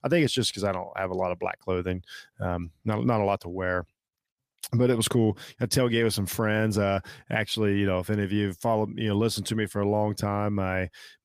I think it's just because I don't have a lot of black clothing, um, not not a lot to wear. But it was cool. I tailgated with some friends. Uh, actually, you know, if any of you have followed, you know, listened to me for a long time, my